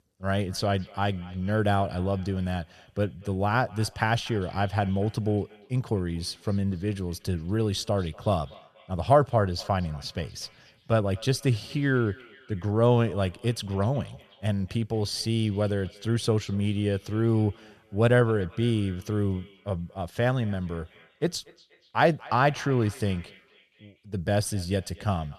right? And so I, I nerd out, I love doing that. But the last, this past year, I've had multiple inquiries from individuals to really start a club. Now, the hard part is finding the space, but like, just to hear the growing, like, it's growing. And people see whether it's through social media, through whatever it be, through a, a family member, it's I I truly think the best is yet to come.